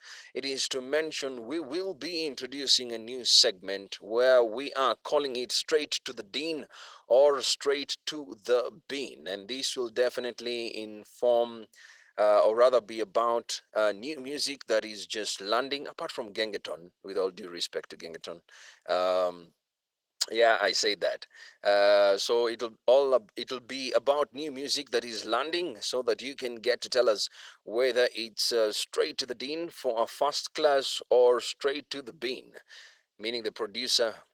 it is to mention we will be introducing a new segment where we are calling it straight to the dean or straight to the bean, and this will definitely inform, uh, or rather, be about uh, new music that is just landing. Apart from GengarTon, with all due respect to gang-a-ton. um yeah, I say that. Uh, so it'll all uh, it'll be about new music that is landing, so that you can get to tell us whether it's uh, straight to the dean for a first class, or straight to the bean, meaning the producer.